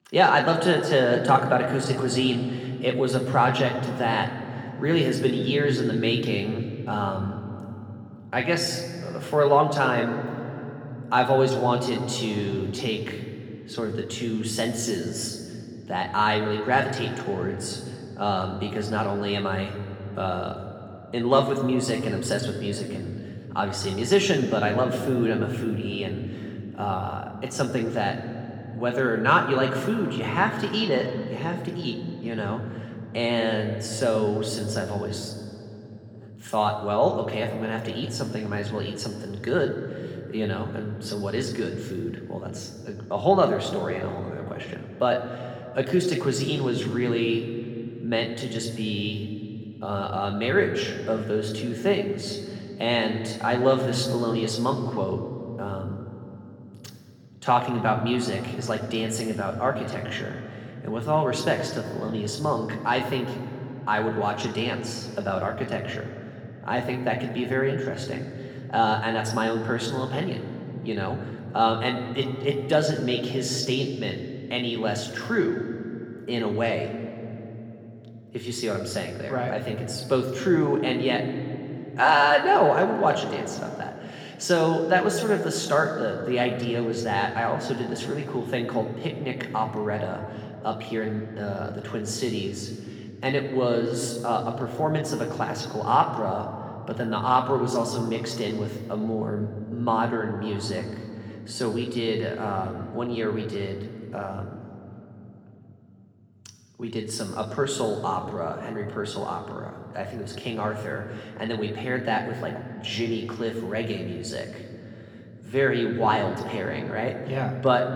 yeah i'd love to to talk about acoustic cuisine it was a project that really has been years in the making um i guess for a long time i've always wanted to take sort of the two senses that i really gravitate towards um because not only am i uh in love with music and obsessed with music, and obviously a musician, but I love food. I'm a foodie. And uh, it's something that, whether or not you like food, you have to eat it. You have to eat, you know? And so, since I've always thought, well, okay, if I'm going to have to eat something, I might as well eat something good, you know? And so, what is good food? Well, that's a, a whole other story and a whole other question. But acoustic cuisine was really meant to just be. Uh, a marriage of those two things, and I love this Thelonious Monk quote. Um, talking about music is like dancing about architecture, and with all respects to Thelonious Monk, I think I would watch a dance about architecture. I think that could be very interesting, uh, and that's my own personal opinion. You know, uh, and it it doesn't make his statement any less true, in a way if you see what i'm saying there right. i think it's both true and yet uh no i would watch a dance about that so that was sort of the start the the idea was that i also did this really cool thing called picnic operetta up here in uh the twin cities and it was uh, a performance of a classical opera but then the opera was also mixed in with a more modern music so we did um one year we did um we did some, a Purcell opera, Henry Purcell opera. I think it was King Arthur. And then we paired that with like Jimmy Cliff reggae music. Very wild pairing, right? Yeah. But